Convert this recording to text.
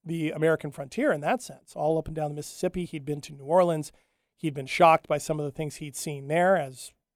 the american frontier in that sense all up and down the mississippi he'd been to new orleans he'd been shocked by some of the things he'd seen there as